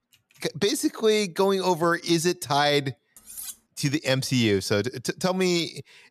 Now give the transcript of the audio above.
basically going over is it tied to the mcu so t- t- tell me